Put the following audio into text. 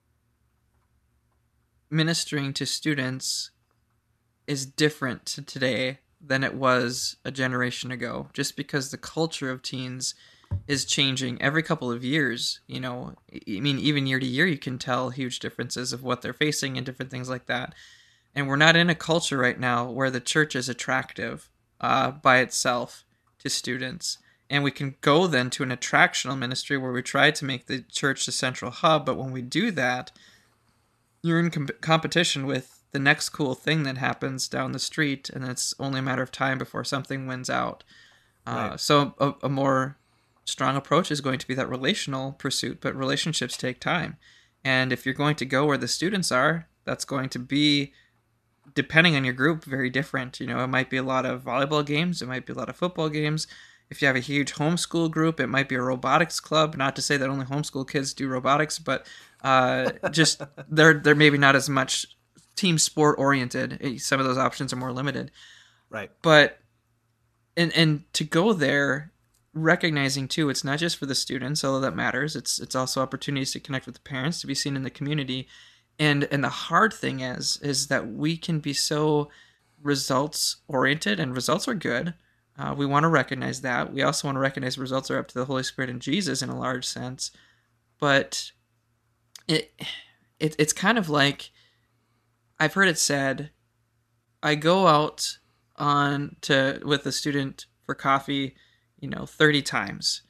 ministering to students. Is different to today than it was a generation ago, just because the culture of teens is changing every couple of years. You know, I mean, even year to year, you can tell huge differences of what they're facing and different things like that. And we're not in a culture right now where the church is attractive uh, by itself to students. And we can go then to an attractional ministry where we try to make the church the central hub. But when we do that, you're in comp- competition with. The next cool thing that happens down the street, and it's only a matter of time before something wins out. Uh, right. So, a, a more strong approach is going to be that relational pursuit, but relationships take time. And if you're going to go where the students are, that's going to be, depending on your group, very different. You know, it might be a lot of volleyball games, it might be a lot of football games. If you have a huge homeschool group, it might be a robotics club. Not to say that only homeschool kids do robotics, but uh, just there may be not as much team sport oriented some of those options are more limited right but and and to go there recognizing too it's not just for the students although that matters it's it's also opportunities to connect with the parents to be seen in the community and and the hard thing is is that we can be so results oriented and results are good uh, we want to recognize that we also want to recognize results are up to the holy spirit and jesus in a large sense but it, it it's kind of like I've heard it said, I go out on to with a student for coffee, you know thirty times,